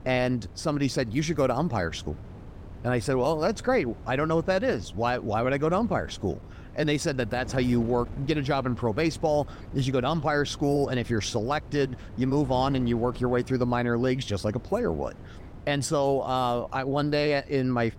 and somebody said you should go to umpire school and i said well that's great i don't know what that is why Why would i go to umpire school and they said that that's how you work get a job in pro baseball is you go to umpire school and if you're selected you move on and you work your way through the minor leagues just like a player would and so uh, i one day in my